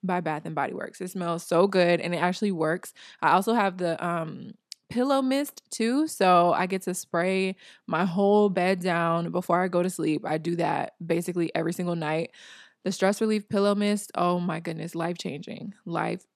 by Bath and Body Works. It smells so good and it actually works. I also have the um, pillow mist too. So I get to spray my whole bed down before I go to sleep. I do that basically every single night. The stress relief pillow mist, oh my goodness, life changing. Life